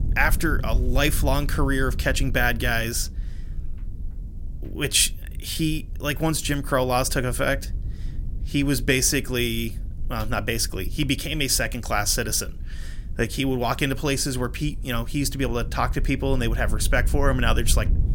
after a lifelong career of catching bad guys which he like once jim crow laws took effect he was basically well not basically he became a second class citizen like he would walk into places where pete you know he used to be able to talk to people and they would have respect for him and now they're just like